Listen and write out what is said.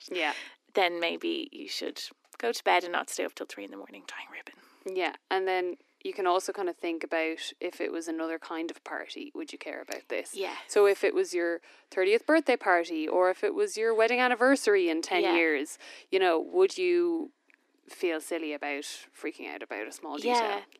Yeah. Then maybe you should go to bed and not stay up till three in the morning tying ribbon. Yeah. And then you can also kind of think about if it was another kind of party, would you care about this? Yeah. So if it was your 30th birthday party or if it was your wedding anniversary in 10 yeah. years, you know, would you feel silly about freaking out about a small detail? Yeah.